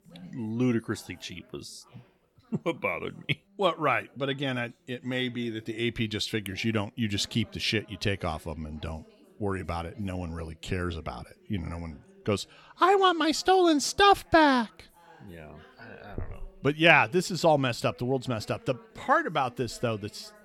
ludicrously cheap was what bothered me. What, well, right? But again, I, it may be that the AP just figures you don't—you just keep the shit you take off of them and don't worry about it. No one really cares about it. You know, no one goes. I want my stolen stuff back. Yeah, I, I don't know. But yeah, this is all messed up. The world's messed up. The part about this, though, that's